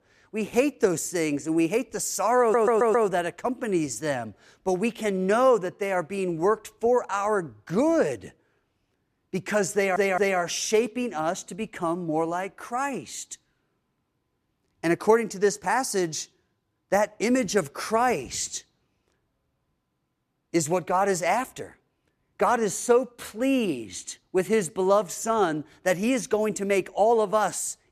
We hate those things and we hate the sorrow that accompanies them, but we can know that they are being worked for our good because they are shaping us to become more like Christ. And according to this passage, that image of Christ is what God is after. God is so pleased with his beloved son that he is going to make all of us